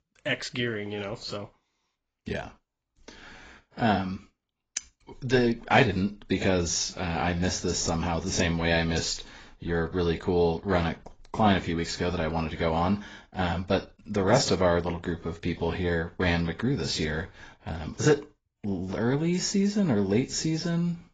x gearing you know so yeah um the i didn't because uh, i missed this somehow the same way i missed your really cool run at Klein a few weeks ago that I wanted to go on. Um, but the rest of our little group of people here ran McGrew this year. Um, was it early season or late season?